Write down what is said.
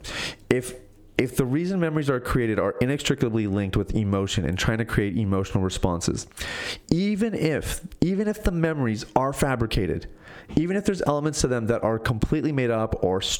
If if the reason memories are created are inextricably linked with emotion and trying to create emotional responses, even if even if the memories are fabricated. Even if there's elements to them that are completely made up or